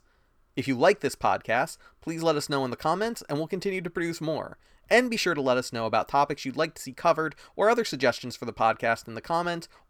If you like this podcast, please let us know in the comments and we'll continue to produce more. And be sure to let us know about topics you'd like to see covered or other suggestions for the podcast in the comments